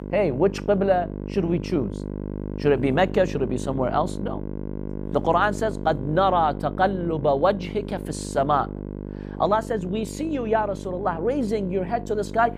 Hey, which Qibla should we choose? Should it be Mecca? Should it be somewhere else? No. The Quran says, Allah says, We see you, Ya Allah, raising your head to the sky,